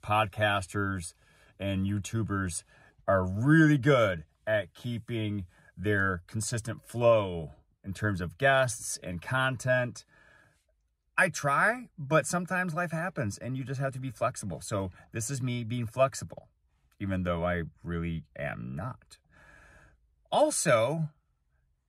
podcasters and YouTubers are really good at keeping their consistent flow in terms of guests and content. I try, but sometimes life happens and you just have to be flexible. So this is me being flexible, even though I really am not. Also,